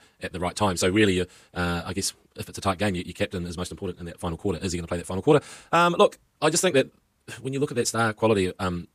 at the right time. So really you uh, I guess if it's a tight game, your, your captain is most important in that final quarter. Is he going to play that final quarter? Um, look, I just think that when you look at that star quality um,